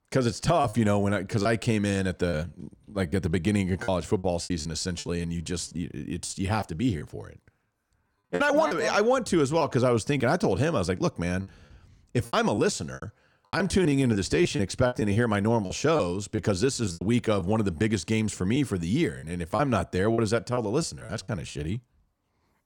Cause it's tough, you know, when I, cause I came in at the, like, at the beginning of college football season essentially, and you just, you, it's, you have to be here for it. And I want to, I want to as well, cause I was thinking, I told him, I was like, look, man, if I'm a listener, I'm tuning into the station expecting to hear my normal shows because this is the week of one of the biggest games for me for the year, and if I'm not there, what does that tell the listener? That's kind of shitty.